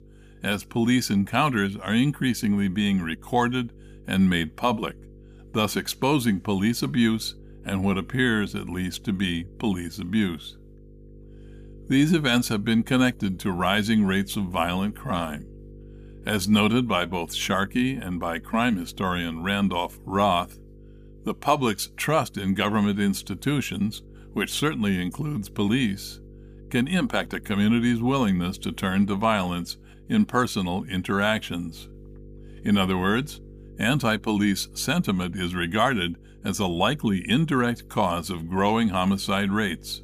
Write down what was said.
as police encounters are increasingly being recorded and made public, thus, exposing police abuse and what appears at least to be police abuse. These events have been connected to rising rates of violent crime. As noted by both Sharkey and by crime historian Randolph Roth, the public's trust in government institutions, which certainly includes police, can impact a community's willingness to turn to violence in personal interactions. In other words, anti police sentiment is regarded as a likely indirect cause of growing homicide rates.